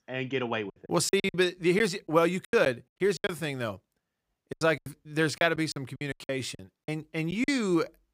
and get away with it. Well, see, but here's, well, you could, here's the other thing though, is like, if there's got to be some communication and, and you